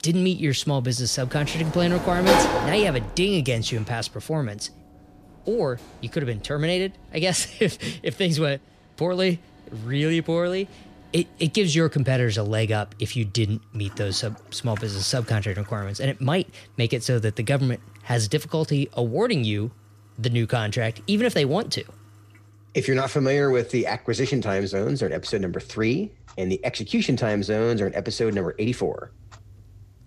didn't meet your small business subcontracting plan requirements, now you have a ding against you in past performance. Or, you could have been terminated, I guess, if if things went poorly, really poorly. It it gives your competitors a leg up if you didn't meet those sub, small business subcontract requirements, and it might make it so that the government has difficulty awarding you the new contract, even if they want to. If you're not familiar with the acquisition time zones, are in episode number three, and the execution time zones are in episode number eighty four